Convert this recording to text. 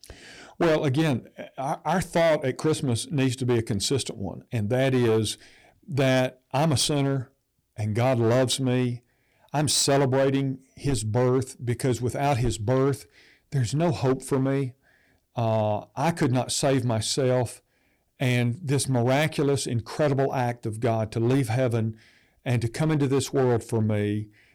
Well, again, our, our thought at Christmas needs to be a consistent one, and that is that I'm a sinner and God loves me. I'm celebrating His birth because without His birth, there's no hope for me. Uh, I could not save myself. And this miraculous, incredible act of God to leave heaven and to come into this world for me